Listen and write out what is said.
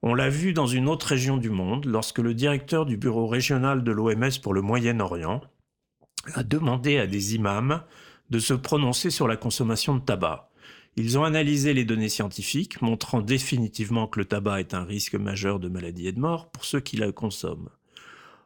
On l'a vu dans une autre région du monde lorsque le directeur du bureau régional de l'OMS pour le Moyen-Orient a demandé à des imams de se prononcer sur la consommation de tabac. Ils ont analysé les données scientifiques montrant définitivement que le tabac est un risque majeur de maladie et de mort pour ceux qui la consomment.